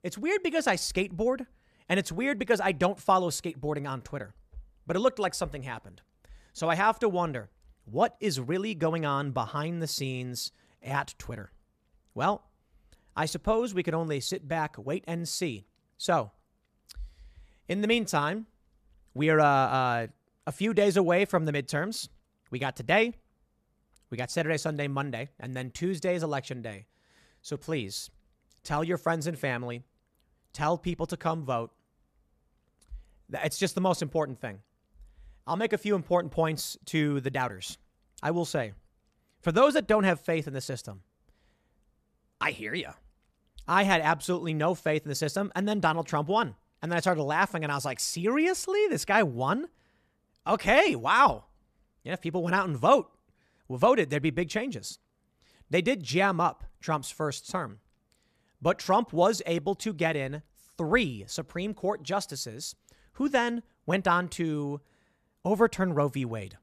It's weird because I skateboard, and it's weird because I don't follow skateboarding on Twitter. But it looked like something happened. So I have to wonder what is really going on behind the scenes at Twitter? Well, I suppose we could only sit back, wait, and see. So, in the meantime, we are uh, uh, a few days away from the midterms. We got today, we got Saturday, Sunday, Monday, and then Tuesday is election day. So please tell your friends and family, tell people to come vote. It's just the most important thing. I'll make a few important points to the doubters. I will say, for those that don't have faith in the system, I hear you. I had absolutely no faith in the system, and then Donald Trump won. And then I started laughing and I was like, seriously, this guy won. OK, wow. Yeah, if people went out and vote, we well, voted, there'd be big changes. They did jam up Trump's first term. But Trump was able to get in three Supreme Court justices who then went on to overturn Roe v. Wade.